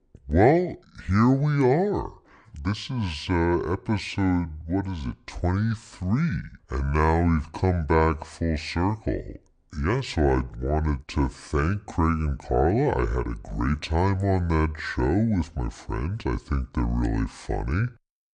Well, here we are. This is uh, episode, what is it, 23. And now we've come back full circle. Yeah. So I wanted to thank Craig and Carla. I had a great time on that show with my friends. I think they're really funny.